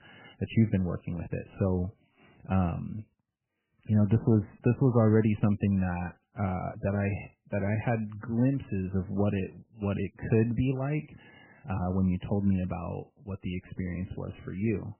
that you've been working with it so um you know this was this was already something that uh that i that I had glimpses of what it what it could be like uh, when you told me about what the experience was for you.